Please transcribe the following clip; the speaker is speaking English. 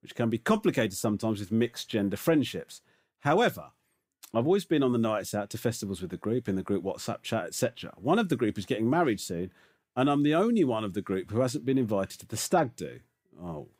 can be complicated sometimes with mixed gender friendships. However, I've always been on the nights out to festivals with the group in the group WhatsApp chat etc. One of the group is getting married soon and I'm the only one of the group who hasn't been invited to the stag do. Oh.